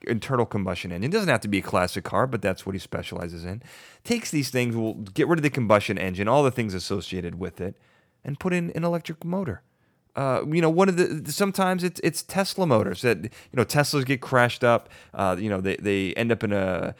internal combustion engine. It doesn't have to be a classic car, but that's what he specializes in. Takes these things, will get rid of the combustion engine, all the things associated with it and put in an electric motor. Uh, you know, one of the sometimes it's it's Tesla motors that you know, Teslas get crashed up, uh, you know, they they end up in a